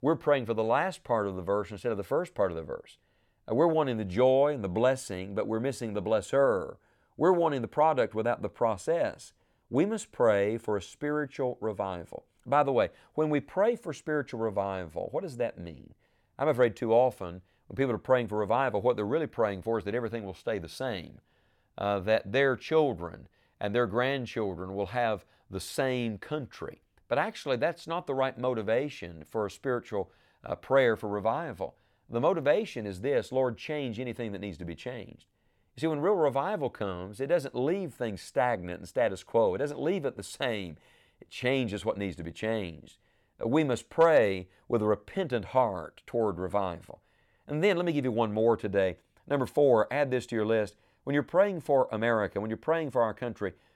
we're praying for the last part of the verse instead of the first part of the verse. Uh, We're wanting the joy and the blessing, but we're missing the blesser. We're wanting the product without the process. We must pray for a spiritual revival. By the way, when we pray for spiritual revival, what does that mean? I'm afraid too often when people are praying for revival, what they're really praying for is that everything will stay the same, uh, that their children and their grandchildren will have the same country. But actually, that's not the right motivation for a spiritual uh, prayer for revival. The motivation is this Lord, change anything that needs to be changed. See, when real revival comes, it doesn't leave things stagnant and status quo. It doesn't leave it the same. It changes what needs to be changed. We must pray with a repentant heart toward revival. And then let me give you one more today. Number four, add this to your list. When you're praying for America, when you're praying for our country,